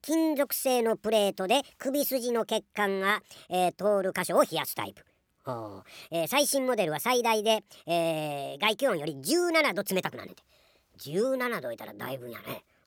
金属製のプレートで首筋の血管が、えー、通る箇所を冷やすタイプ。えー、最新モデルは最大で、えー、外気温より17度冷たくなるねんて17度いたら大分やね